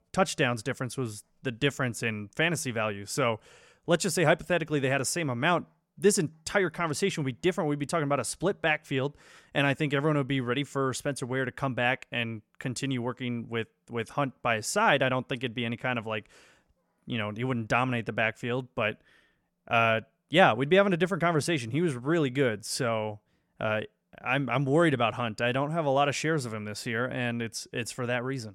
touchdowns difference was the difference in fantasy value. So let's just say hypothetically they had the same amount this entire conversation would be different. We'd be talking about a split backfield and I think everyone would be ready for Spencer Ware to come back and continue working with, with Hunt by his side. I don't think it'd be any kind of like, you know, he wouldn't dominate the backfield, but uh, yeah, we'd be having a different conversation. He was really good. So uh, I'm, I'm worried about Hunt. I don't have a lot of shares of him this year and it's, it's for that reason.